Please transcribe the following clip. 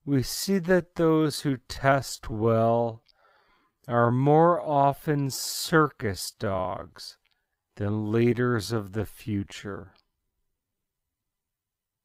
we see that those who test well are more often circus dogs than leaders of the future